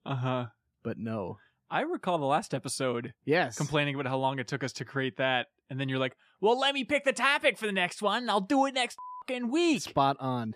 Uh huh. But no, I recall the last episode, yes, complaining about how long it took us to create that, and then you're like, "Well, let me pick the topic for the next one. And I'll do it next." and we spot on